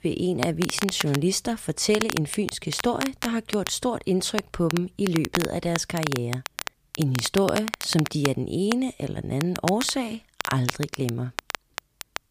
vil en af avisens journalister fortælle en fynsk historie, der har gjort stort indtryk på dem i løbet af deres karriere. En historie, som de af den ene eller den anden årsag aldrig glemmer.